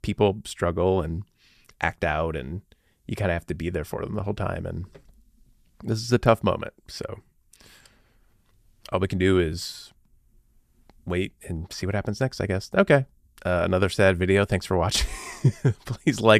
people struggle and act out, and you kind of have to be there for them the whole time. And this is a tough moment. So all we can do is. Wait and see what happens next, I guess. Okay. Uh, another sad video. Thanks for watching. Please